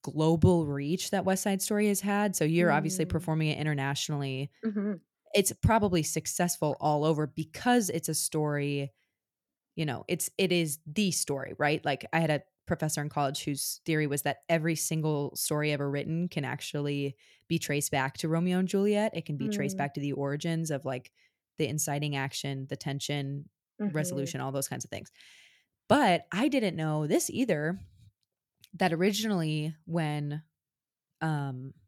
global reach that west side story has had so you're mm. obviously performing it internationally mm-hmm. it's probably successful all over because it's a story you know it's it is the story right like i had a professor in college whose theory was that every single story ever written can actually be traced back to romeo and juliet it can be mm-hmm. traced back to the origins of like the inciting action the tension mm-hmm. resolution all those kinds of things but i didn't know this either That originally when